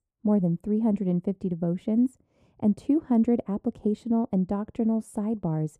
More than 350 devotions and 200 applicational and doctrinal sidebars